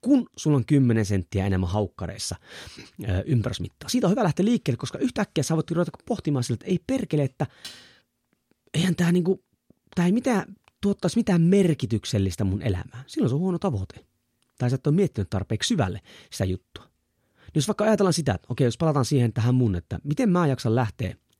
kun sulla on 10 senttiä enemmän haukkareissa ympärösmittaa? Siitä on hyvä lähteä liikkeelle, koska yhtäkkiä sä voit ruveta pohtimaan sille, että ei perkele, että eihän tämä niinku, tää ei mitään, tuottaisi mitään merkityksellistä mun elämään. Silloin se on huono tavoite. Tai sä et ole miettinyt tarpeeksi syvälle sitä juttua. No jos vaikka ajatellaan sitä, että okei, jos palataan siihen tähän mun, että miten mä jaksan lähteä.